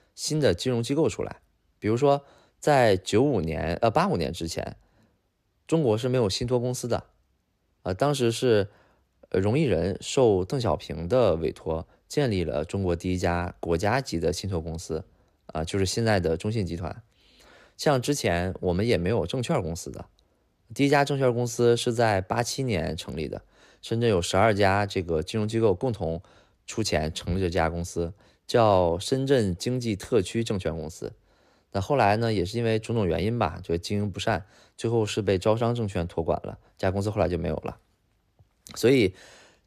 新的金融机构出来。比如说在95，在九五年呃八五年之前，中国是没有信托公司的，呃，当时是，呃，容益人受邓小平的委托建立了中国第一家国家级的信托公司，啊、呃，就是现在的中信集团。像之前我们也没有证券公司的，第一家证券公司是在八七年成立的。深圳有十二家这个金融机构共同出钱成立这家公司，叫深圳经济特区证券公司。那后来呢，也是因为种种原因吧，就经营不善，最后是被招商证券托管了。这家公司后来就没有了。所以